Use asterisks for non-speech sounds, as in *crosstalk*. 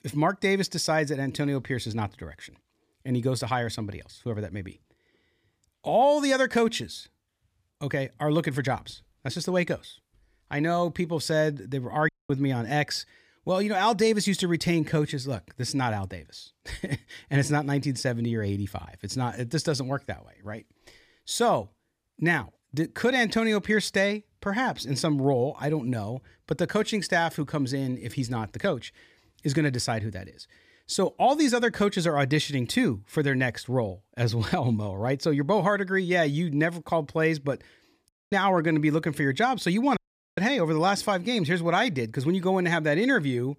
if Mark Davis decides that Antonio Pierce is not the direction and he goes to hire somebody else, whoever that may be. All the other coaches, okay, are looking for jobs. That's just the way it goes. I know people said they were arguing with me on X. Well, you know, Al Davis used to retain coaches. Look, this is not Al Davis. *laughs* and it's not 1970 or 85. It's not, this it doesn't work that way, right? So now, could Antonio Pierce stay? Perhaps in some role. I don't know. But the coaching staff who comes in, if he's not the coach, is going to decide who that is. So all these other coaches are auditioning too for their next role as well, Mo. Right? So your Bo Hard agree? Yeah, you never called plays, but now are going to be looking for your job. So you want that hey, over the last five games, here's what I did. Because when you go in to have that interview,